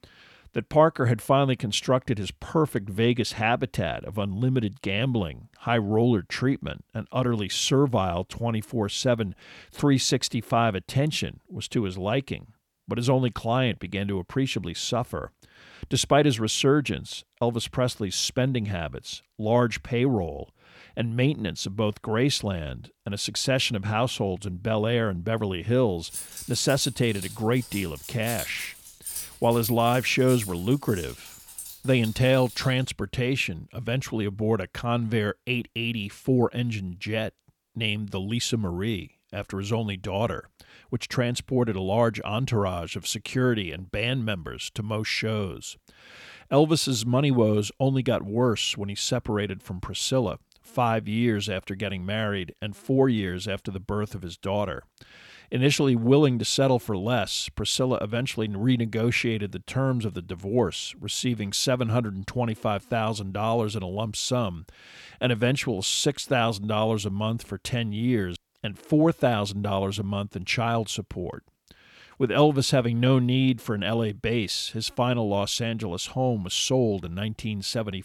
That Parker had finally constructed his perfect Vegas habitat of unlimited gambling, high roller treatment, and utterly servile 24 7, 365 attention was to his liking, but his only client began to appreciably suffer. Despite his resurgence, Elvis Presley's spending habits, large payroll, and maintenance of both Graceland and a succession of households in Bel Air and Beverly Hills necessitated a great deal of cash. While his live shows were lucrative, they entailed transportation, eventually aboard a Convair eight eighty four engine jet named the Lisa Marie after his only daughter, which transported a large entourage of security and band members to most shows. Elvis's money woes only got worse when he separated from Priscilla. Five years after getting married, and four years after the birth of his daughter. Initially willing to settle for less, Priscilla eventually renegotiated the terms of the divorce, receiving $725,000 in a lump sum, an eventual $6,000 a month for ten years, and $4,000 a month in child support. With Elvis having no need for an L.A. base, his final Los Angeles home was sold in